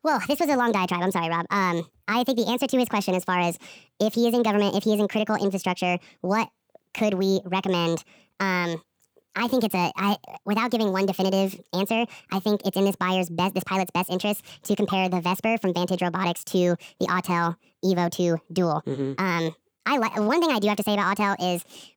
Whoa, this was a long diatribe. I'm sorry, Rob. Um, I think the answer to his question, as far as if he is in government, if he is in critical infrastructure, what could we recommend? Um, I think it's a I, without giving one definitive answer, I think it's in this buyer's best, this pilot's best interest to compare the Vesper from Vantage Robotics to the Autel Evo Two Dual. Mm-hmm. Um, I li- one thing I do have to say about Autel is